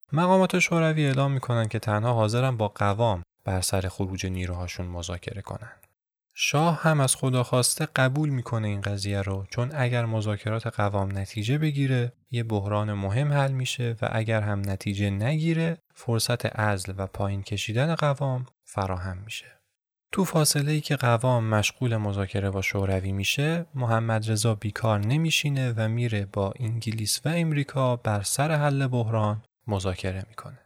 مقامات شوروی اعلام می کنن که تنها حاضرن با قوام بر سر خروج نیروهاشون مذاکره کنند. شاه هم از خدا خواسته قبول میکنه این قضیه رو چون اگر مذاکرات قوام نتیجه بگیره یه بحران مهم حل میشه و اگر هم نتیجه نگیره فرصت ازل و پایین کشیدن قوام فراهم میشه تو فاصله ای که قوام مشغول مذاکره با شوروی میشه محمد رضا بیکار نمیشینه و میره با انگلیس و امریکا بر سر حل بحران مذاکره میکنه